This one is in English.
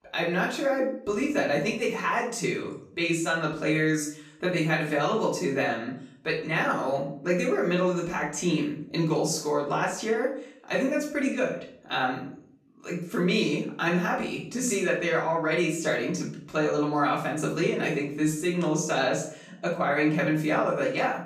I'm not sure I believe that. I think they've had to based on the players that they've had available to them. But now, like they were a middle of the pack team in goals scored last year. I think that's pretty good. Um, like, for me, I'm happy to see that they're already starting to play a little more offensively. And I think this signals to us acquiring Kevin Fiala that, yeah,